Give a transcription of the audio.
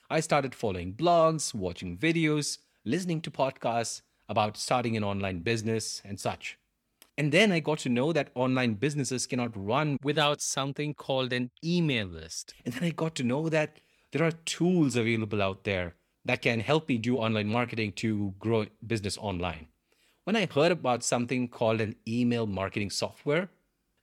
I started following blogs, watching videos, listening to podcasts about starting an online business and such. And then I got to know that online businesses cannot run without something called an email list. And then I got to know that there are tools available out there that can help me do online marketing to grow business online. When I heard about something called an email marketing software,